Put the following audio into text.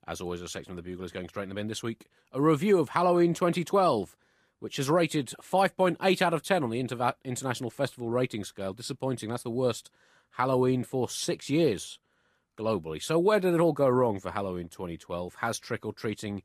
As always, a section of the bugle is going straight in the bin this week. A review of Halloween 2012, which has rated 5.8 out of 10 on the Interva- international festival rating scale. Disappointing. That's the worst halloween for six years globally so where did it all go wrong for halloween 2012 has trick-or-treating